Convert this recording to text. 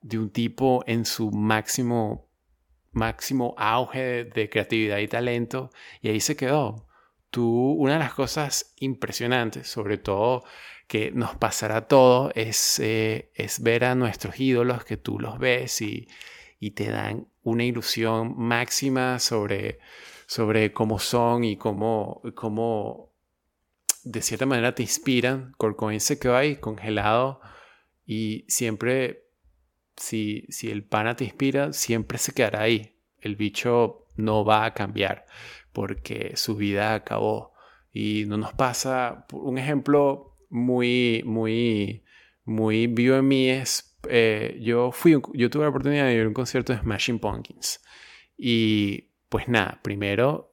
de un tipo en su máximo máximo auge de creatividad y talento y ahí se quedó tú una de las cosas impresionantes sobre todo que nos pasará todo... Es eh, es ver a nuestros ídolos... Que tú los ves y, y... te dan una ilusión máxima... Sobre... Sobre cómo son y cómo... Cómo... De cierta manera te inspiran... con se quedó ahí congelado... Y siempre... Si, si el pana te inspira... Siempre se quedará ahí... El bicho no va a cambiar... Porque su vida acabó... Y no nos pasa... Por un ejemplo... Muy, muy, muy bien yo es Yo tuve la oportunidad de ir a un concierto de Smashing Pumpkins. Y pues nada, primero